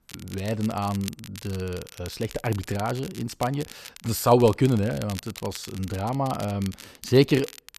wijden aan de uh, slechte arbitrage in Spanje. Dat zou wel kunnen, hè? want het was een drama. Um, zeker.